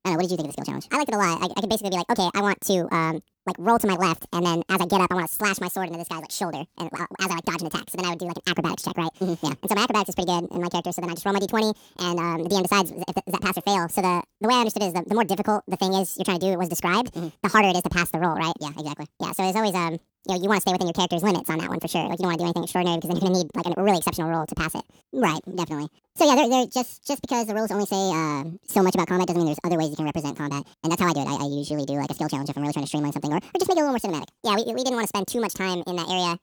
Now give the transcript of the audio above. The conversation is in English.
I don't know. What did you think of the skill challenge? I liked it a lot. I, I could basically be like, okay, I want to. Um... Like, roll to my left, and then as I get up, I want to slash my sword into this guy's like shoulder. And I'll, as I like dodge an attack, so then I would do like an acrobatics check, right? Mm-hmm. Yeah, and so my acrobatics is pretty good in my character. So then I just roll my d20, and um, the DM decides if the, is that pass or fail. So the, the way I understood it is the, the more difficult the thing is you're trying to do, it was described, mm-hmm. the harder it is to pass the roll, right? Yeah, exactly. Yeah, so there's always, um you know you want to stay within your character's limits on that one for sure like you don't want to do anything extraordinary because then you're going to need like a really exceptional role to pass it right definitely so yeah they're, they're just just because the rules only say uh, so much about combat doesn't mean there's other ways you can represent combat and that's how i do it I, I usually do like a skill challenge if i'm really trying to streamline something or or just make it a little more cinematic yeah, we we didn't want to spend too much time in that area